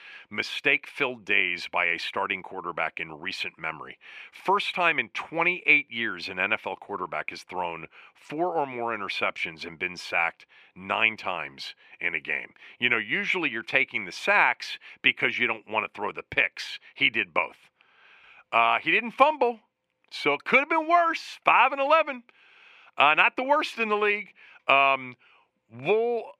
mistake filled days by a starting quarterback in recent memory. First time in 28 years, an NFL quarterback has thrown four or more interceptions and been sacked nine times in a game. You know, usually you're taking the sacks because you don't want to throw the picks. He did both. Uh, he didn't fumble, so it could have been worse. Five and 11. Uh, not the worst in the league. Um, we'll